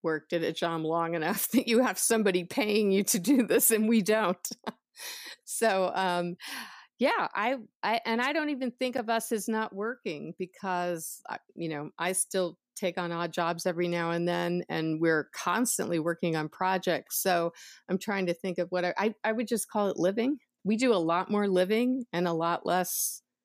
worked at a job long enough that you have somebody paying you to do this, and we don't. so, um, yeah, I I and I don't even think of us as not working because you know, I still take on odd jobs every now and then and we're constantly working on projects. So, I'm trying to think of what I, I I would just call it living. We do a lot more living and a lot less